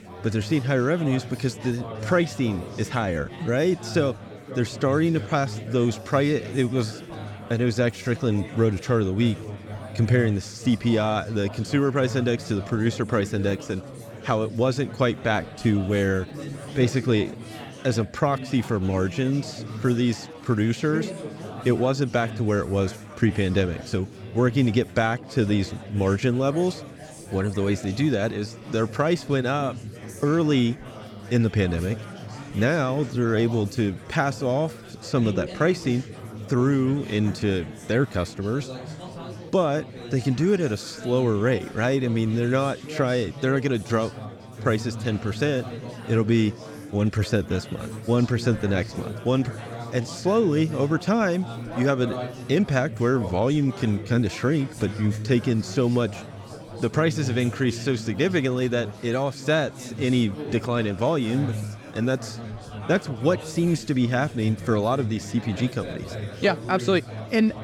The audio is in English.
but they're seeing higher revenues because the pricing is higher, mm-hmm. right? So they're starting to pass those price. It was, and it was Zach Strickland wrote a chart of the week comparing the CPI, the Consumer Price Index, to the Producer Price Index, and how it wasn't quite back to where. Basically, as a proxy for margins for these producers, it wasn't back to where it was pre pandemic. So, working to get back to these margin levels, one of the ways they do that is their price went up early in the pandemic. Now they're able to pass off some of that pricing through into their customers, but they can do it at a slower rate, right? I mean, they're not trying, they're not going to drop prices 10% it'll be 1% this month, 1% the next month, 1 and slowly over time you have an impact where volume can kind of shrink but you've taken so much the prices have increased so significantly that it offsets any decline in volume because and that's that's what seems to be happening for a lot of these CPG companies. Yeah, absolutely. And